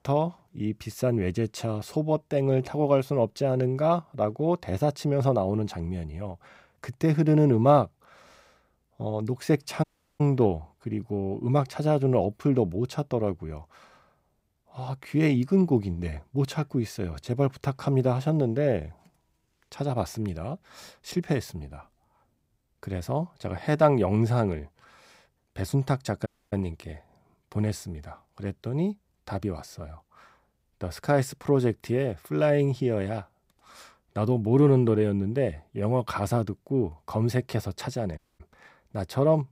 이 비싼 외제차 소버 땡을 타고 갈 수는 없지 않은가라고 대사치면서 나오는 장면이요. 그때 흐르는 음악, 어, 녹색 창도 그리고 음악 찾아주는 어플도 못 찾더라고요. 아 귀에 익은 곡인데 못 찾고 있어요. 제발 부탁합니다 하셨는데 찾아봤습니다. 실패했습니다. 그래서 제가 해당 영상을 배순탁 작가님께 보냈습니다. 그랬더니 답이 왔어요. 더 스카이스 프로젝트의 플라잉 히어야 나도 모르는 노래였는데 영어 가사 듣고 검색해서 찾아낸 나처럼